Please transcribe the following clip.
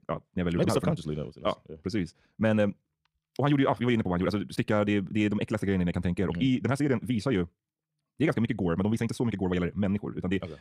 ja, när jag väljer ut Maybe de här. Maybe subconsciously. Någon... No, was it nice? Ja, yeah. precis. Men, um, och han gjorde ju, ah, vi var ju inne på vad han gjorde, alltså stickar, det är, det är de äckligaste grejerna ni kan tänka er. Och mm. i den här serien visar ju, det är ganska mycket gore, men de visar inte så mycket gore vad gäller människor. Utan det, okay.